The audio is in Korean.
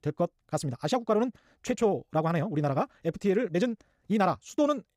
될것 같습니다. 아시아 국가로는 최초라고 하네요. 우리나라가 f t a 를 맺은 이 나라, 수도는